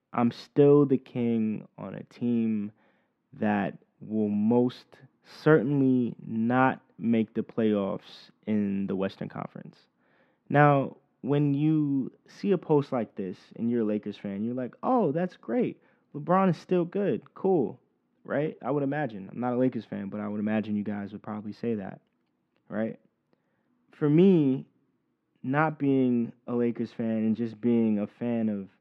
i'm still the king on a team that will most certainly not make the playoffs in the western conference now, when you see a post like this and you're a Lakers fan, you're like, oh, that's great. LeBron is still good. Cool. Right? I would imagine. I'm not a Lakers fan, but I would imagine you guys would probably say that. Right? For me, not being a Lakers fan and just being a fan of